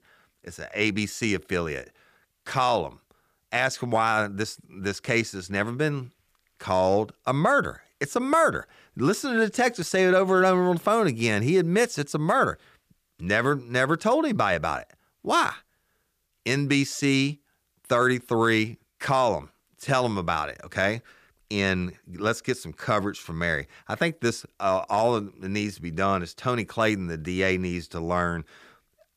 it's an ABC affiliate. Call them, ask them why this, this case has never been called a murder. It's a murder. Listen to the detective say it over and over on the phone again. He admits it's a murder. Never Never told anybody about it. Why? NBC, thirty-three call them. Tell them about it, okay? And let's get some coverage from Mary. I think this uh, all that needs to be done is Tony Clayton, the DA, needs to learn